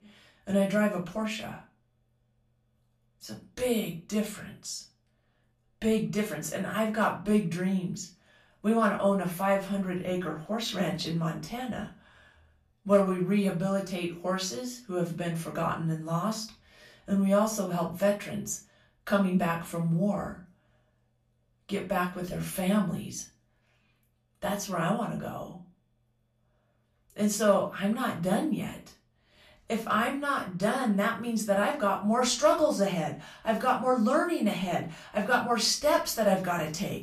and I drive a Porsche. It's a big difference, big difference. And I've got big dreams. We want to own a 500 acre horse ranch in Montana where we rehabilitate horses who have been forgotten and lost, and we also help veterans. Coming back from war, get back with their families. That's where I want to go. And so I'm not done yet. If I'm not done, that means that I've got more struggles ahead. I've got more learning ahead. I've got more steps that I've got to